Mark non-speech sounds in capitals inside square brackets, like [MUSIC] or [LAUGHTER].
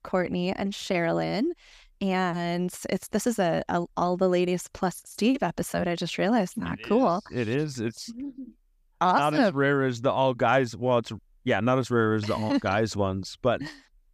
Courtney, and Sherilyn. And it's this is a, a all the ladies plus Steve episode. I just realized. Not cool. Is. It is. It's awesome. not as rare as the all guys. Well, it's yeah, not as rare as the all guys [LAUGHS] ones, but